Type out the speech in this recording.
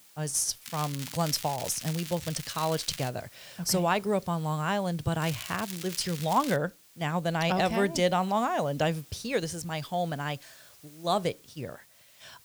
as from Glens Falls and we both went to college together. Okay. So I grew up on Long Island, but I have lived here longer now than I okay. ever did on Long Island. I've here, This is my home and I love it here.